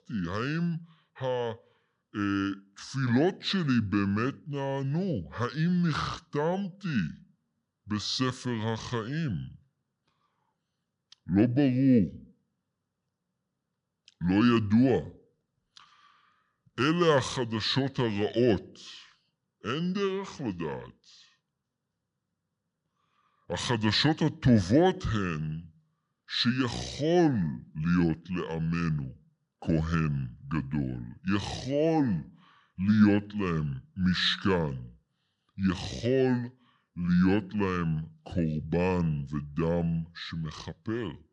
האם התפילות שלי באמת נענו האם נחתמתי בספר החיים. לא ברור, לא ידוע. אלה החדשות הרעות, אין דרך לדעת. החדשות הטובות הן שיכול להיות לעמנו כהן גדול, יכול להיות להם משכן, יכול להיות להם קורבן ודם שמכפר,